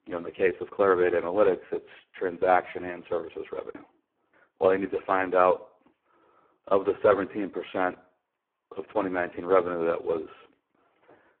You know, in the case of Clarivate Analytics, it's transaction and services revenue. Well, you need to find out of the 17% of 2019 revenue that was